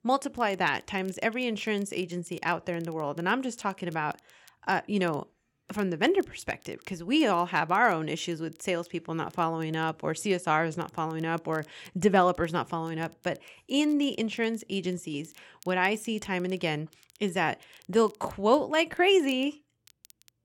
multiply that times every insurance agency out there in the world, and I'm just talking about, uh, you know. From the vendor perspective, because we all have our own issues with salespeople not following up or CSR is not following up or developers not following up. But in the insurance agencies, what I see time and again is that they'll quote like crazy,